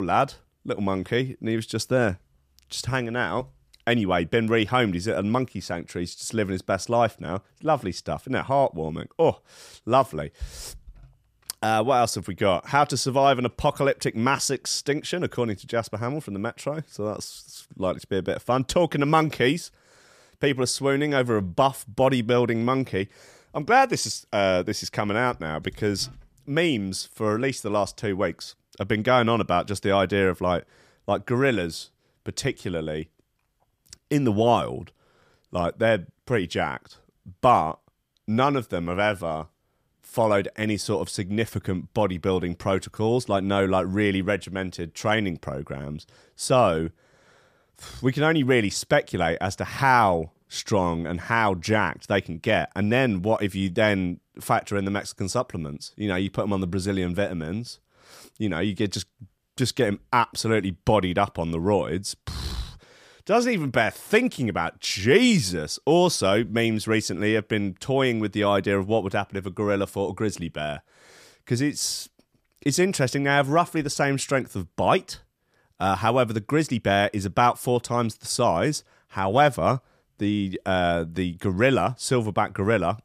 lad, little monkey, and he was just there, just hanging out. Anyway, been rehomed. He's at a monkey sanctuary. He's just living his best life now. Lovely stuff, isn't it? Heartwarming. Oh, lovely. Uh, what else have we got? How to survive an apocalyptic mass extinction, according to Jasper Hamill from the Metro. So that's likely to be a bit of fun. Talking to monkeys. People are swooning over a buff bodybuilding monkey. I'm glad this is, uh, this is coming out now because memes for at least the last two weeks have been going on about just the idea of like, like gorillas, particularly in the wild. Like they're pretty jacked, but none of them have ever followed any sort of significant bodybuilding protocols like no like really regimented training programs so we can only really speculate as to how strong and how jacked they can get and then what if you then factor in the mexican supplements you know you put them on the brazilian vitamins you know you get just just get them absolutely bodied up on the roids doesn't even bear thinking about jesus also memes recently have been toying with the idea of what would happen if a gorilla fought a grizzly bear because it's it's interesting they have roughly the same strength of bite uh, however the grizzly bear is about four times the size however the uh, the gorilla silverback gorilla